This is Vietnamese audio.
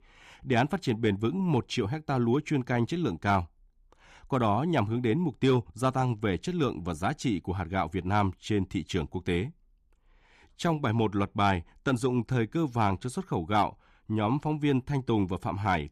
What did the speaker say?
đề án phát triển bền vững 1 triệu hecta lúa chuyên canh chất lượng cao. Có đó nhằm hướng đến mục tiêu gia tăng về chất lượng và giá trị của hạt gạo Việt Nam trên thị trường quốc tế. Trong bài 1 loạt bài Tận dụng thời cơ vàng cho xuất khẩu gạo, nhóm phóng viên thanh tùng và phạm hải